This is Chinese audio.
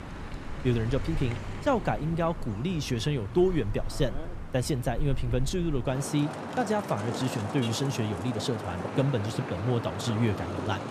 。有的人就批评教改应该要鼓励学生有多元表现。但现在因为评分制度的关系，大家反而只选对于升学有利的社团，根本就是本末倒置，越改越烂